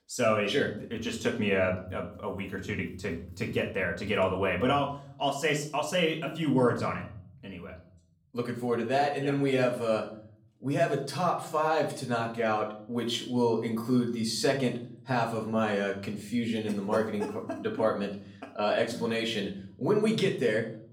So it, sure. it, it just took me a, a, a week or two to, to to get there to get all the way. But I'll I'll say I'll say a few words on it anyway. Looking forward to that. And yeah. then we have uh we have a top five to knock out, which will include the second Half of my uh, confusion in the marketing p- department uh, explanation. When we get there,